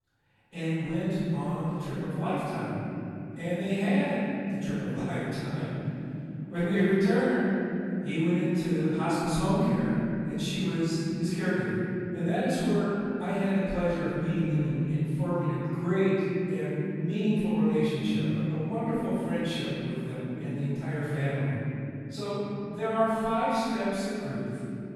and went on the trip of a lifetime and they had the trip of a lifetime. When they returned, he went into hospice home care and she was his caregiver. And that is where I had the pleasure of meeting them and forming a great and meaningful relationship, a wonderful friendship with them and the entire family. So there are five steps of grief.